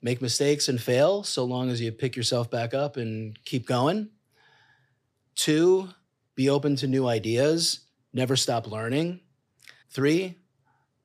make mistakes and fail so long as you pick yourself back up and keep going. Two, be open to new ideas, never stop learning. Three,